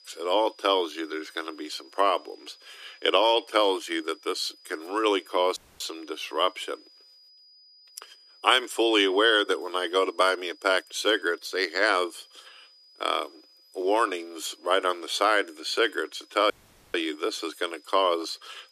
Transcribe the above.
it all tells you there's going to be some problems it all tells you that this can really cause some disruption I'm fully aware that when I go to buy me a pack of cigarettes, they have um, warnings right on the side of the cigarettes to tell you this is going to cause